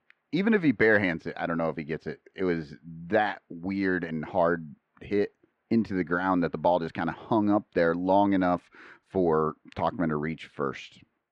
even if he barehands it, I don't know if he gets it. It was that weird and hard hit into the ground that the ball just kind of hung up there long enough for Talkman to reach first